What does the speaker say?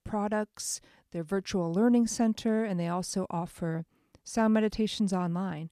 products, their virtual learning center, and they also offer sound meditations online.